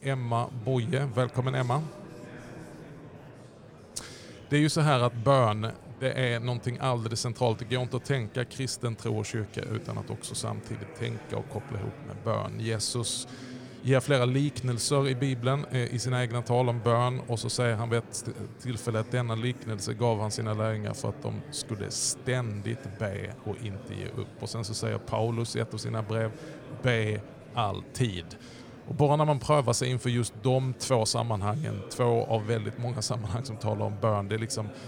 Emma Boje. Välkommen Emma. Det är ju så här att bön det är någonting alldeles centralt. Det går inte att tänka kristen tro och kyrka utan att också samtidigt tänka och koppla ihop med bön. Jesus ger flera liknelser i Bibeln i sina egna tal om bön och så säger han vid ett tillfälle att denna liknelse gav han sina lärjungar för att de skulle ständigt be och inte ge upp. Och sen så säger Paulus i ett av sina brev, be alltid. Och bara när man prövar sig inför just de två sammanhangen, två av väldigt många sammanhang som talar om bön, det är liksom